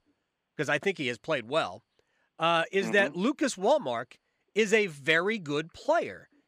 I think he has played well. Uh, is mm-hmm. that Lucas Walmark is a very good player.